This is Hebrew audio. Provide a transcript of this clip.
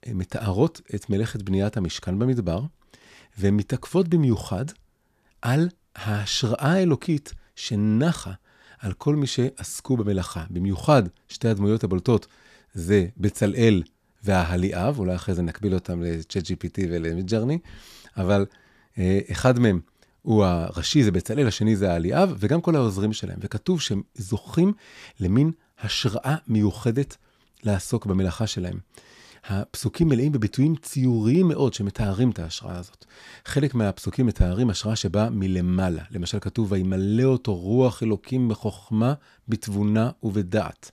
מתארות את מלאכת בניית המשכן במדבר, ומתעכבות במיוחד על ההשראה האלוקית שנחה על כל מי שעסקו במלאכה. במיוחד שתי הדמויות הבולטות, זה בצלאל, וההליאב, אולי אחרי זה נקביל אותם לצ'אט ג'י פי טי ולמידג'רני, אבל אה, אחד מהם הוא הראשי, זה בצלאל, השני זה ההליאב, וגם כל העוזרים שלהם. וכתוב שהם זוכים למין השראה מיוחדת לעסוק במלאכה שלהם. הפסוקים מלאים בביטויים ציוריים מאוד שמתארים את ההשראה הזאת. חלק מהפסוקים מתארים השראה שבאה מלמעלה. למשל כתוב, וימלא אותו רוח אלוקים בחוכמה, בתבונה ובדעת.